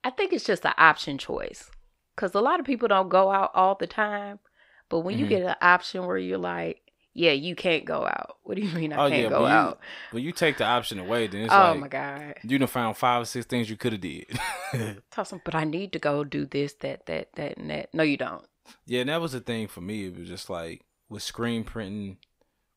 I think it's just an option choice. Cause a lot of people don't go out all the time. But when mm-hmm. you get an option where you're like, yeah, you can't go out. What do you mean I oh, can't yeah, go but out? Well, you take the option away, then. It's oh like, my god. You'd have found five or six things you could have did. Awesome. but I need to go do this, that, that, that, and that. No, you don't. Yeah, and that was the thing for me. It was just like with screen printing,